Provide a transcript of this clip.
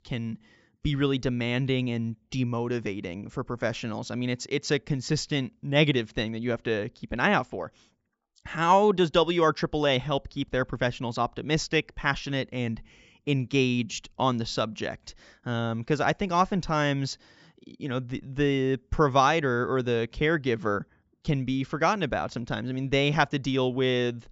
can be really demanding and demotivating for professionals i mean it's it's a consistent negative thing that you have to keep an eye out for how does wraa help keep their professionals optimistic passionate and Engaged on the subject. Because um, I think oftentimes, you know, the, the provider or the caregiver can be forgotten about sometimes. I mean, they have to deal with